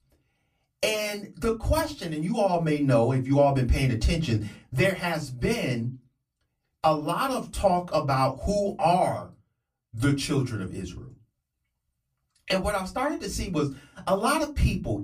and the question and you all may know if you all been paying attention, there has been a lot of talk about who are the children of Israel. And what I started to see was a lot of people,